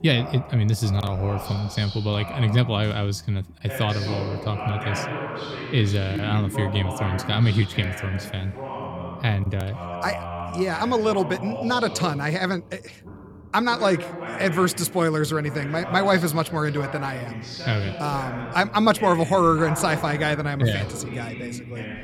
Yeah, it, I mean, this is not a horror film example, but like an example I, I was gonna, I thought of while we were talking about this is uh, I don't know if you're a Game of Thrones guy. I'm a huge Game of Thrones fan. And uh I, yeah, I'm a little bit, not a ton. I haven't, I'm not like adverse to spoilers or anything. My, my wife is much more into it than I am. Okay. Um, I'm, I'm much more of a horror and sci fi guy than I am yeah. a fantasy guy, basically.